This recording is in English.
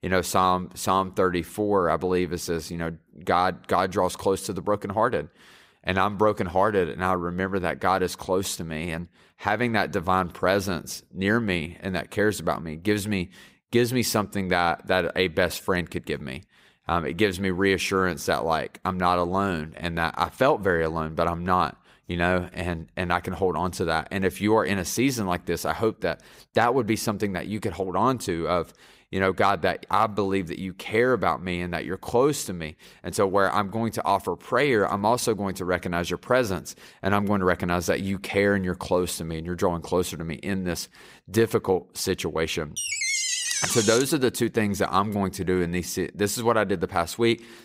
you know Psalm, Psalm 34 I believe it says you know God God draws close to the brokenhearted and I'm brokenhearted and I remember that God is close to me and having that divine presence near me and that cares about me gives me Gives me something that, that a best friend could give me. Um, it gives me reassurance that, like, I'm not alone and that I felt very alone, but I'm not, you know, and, and I can hold on to that. And if you are in a season like this, I hope that that would be something that you could hold on to of, you know, God, that I believe that you care about me and that you're close to me. And so, where I'm going to offer prayer, I'm also going to recognize your presence and I'm going to recognize that you care and you're close to me and you're drawing closer to me in this difficult situation. So those are the two things that I'm going to do. And this is what I did the past week.